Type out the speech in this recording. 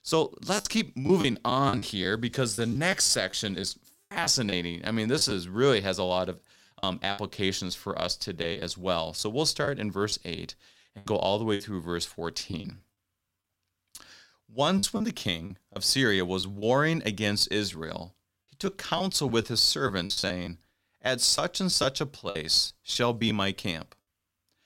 so let's keep moving on here because the next section is fascinating i mean this is really has a lot of um, applications for us today as well so we'll start in verse eight and go all the way through verse fourteen. Once, when the king of Syria was warring against Israel, he took counsel with his servants, saying, "At such and such a place shall be my camp."